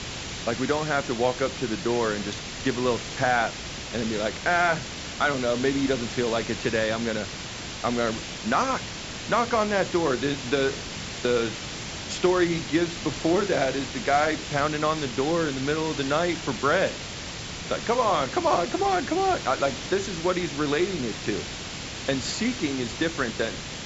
like we don't have to walk up to the door and just give a little tap and then be like ah i don't know maybe he doesn't feel like it today i'm gonna I'm gonna re- knock, knock on that door. the the the story he gives before that is the guy pounding on the door in the middle of the night for bread. It's like, come on, come on, come on, come on. I, like this is what he's relating it to. And seeking is different than